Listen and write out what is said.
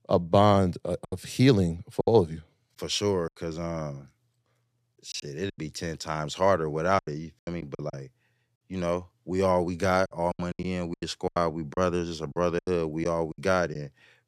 a bond of healing for all of you. For sure, cause um, shit, it'd be ten times harder without it. You feel me? But like, you know, we all we got all money in. We the squad. We brothers. It's a brotherhood. We all we got in.